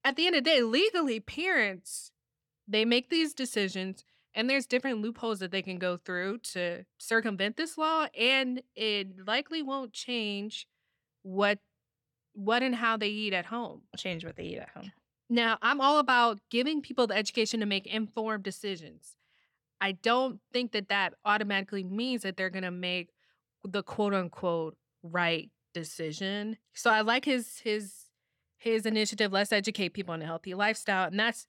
at the end of the day legally parents they make these decisions and there's different loopholes that they can go through to circumvent this law and it likely won't change what what and how they eat at home change what they eat at home now I'm all about giving people the education to make informed decisions I don't think that that automatically means that they're gonna make the quote unquote right decision so I like his his his initiative let's educate people on a healthy lifestyle and that's